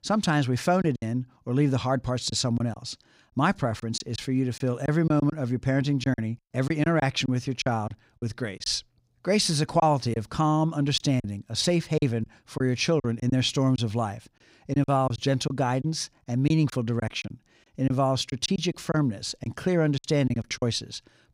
Sometimes we phone it in or leave the hard parts to someone else. My preference is for you to fill every moment of your parenting journey, every interaction with your child, with grace. Grace is a quality of calm understanding, a safe haven for your children in their storms of life. It involves gentle guidance and meaningful direction. It involves strategic firmness and clear understanding of choices,